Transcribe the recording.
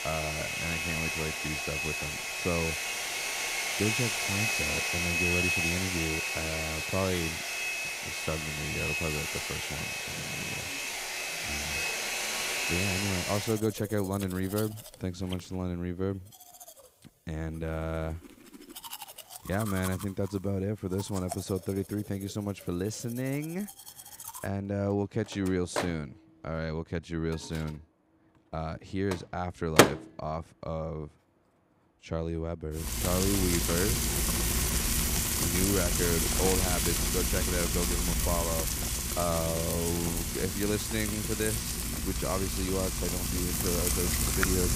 Uh and I can't wait to like do stuff with them. So go check plants out and then get ready for the interview. Uh probably the start of the new year. It'll probably be like the first one in the new year. Uh but yeah anyway also go check out london reverb thanks so much to london reverb and uh, yeah man i think that's about it for this one episode 33 thank you so much for listening and uh, we'll catch you real soon all right we'll catch you real soon uh, here's afterlife off of charlie weber charlie weber's new record old habits go check it out go give him a follow uh, if you're listening to this, which obviously you are, because I don't do intro outros for the videos,